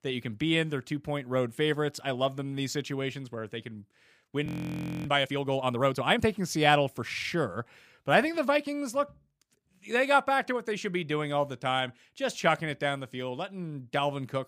that you can be in. They're two point road favorites. I love them in these situations where they can win by a field goal on the road. So I am taking Seattle for sure. But I think the Vikings look. They got back to what they should be doing all the time, just chucking it down the field, letting Dalvin